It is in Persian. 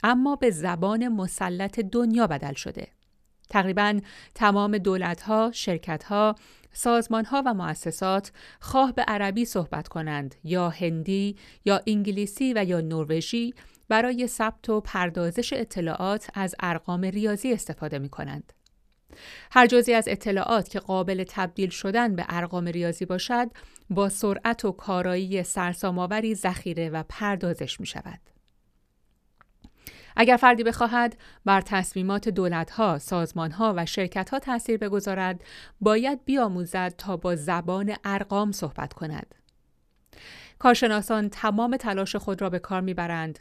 اما به زبان مسلط دنیا بدل شده. تقریبا تمام دولتها، شرکتها، سازمانها و موسسات خواه به عربی صحبت کنند یا هندی یا انگلیسی و یا نروژی برای ثبت و پردازش اطلاعات از ارقام ریاضی استفاده می کنند. هر جزی از اطلاعات که قابل تبدیل شدن به ارقام ریاضی باشد، با سرعت و کارایی سرساماوری ذخیره و پردازش می شود. اگر فردی بخواهد بر تصمیمات دولتها، سازمانها و شرکتها تأثیر بگذارد، باید بیاموزد تا با زبان ارقام صحبت کند. کارشناسان تمام تلاش خود را به کار میبرند